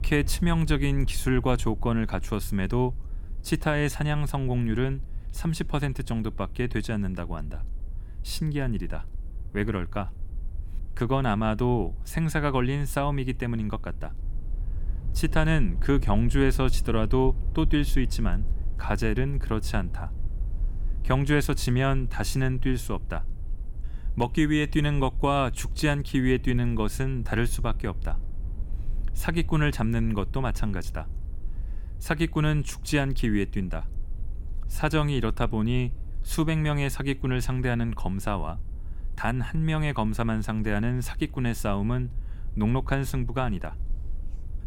치명적인 기술과 조건을 갖추었음에도 치타의 사냥 성공률은 30% 정도밖에 되지 않는다고 한다. 신기한 일이다. 왜 그럴까? 그건 아마도 생사가 걸린 싸움이기 때문인 것 같다. 치타는 그 경주에서 지더라도 또뛸수 있지만 가젤은 그렇지 않다. 경주에서 지면 다시는 뛸수 없다. 먹기 위해 뛰는 것과 죽지 않기 위해 뛰는 것은 다를 수밖에 없다. 사기꾼을 잡는 것도 마찬가지다. 사기꾼은 죽지 않기 위해 뛴다. 사정이 이렇다 보니 수백 명의 사기꾼을 상대하는 검사와 단한 명의 검사만 상대하는 사기꾼의 싸움은 녹록한 승부가 아니다.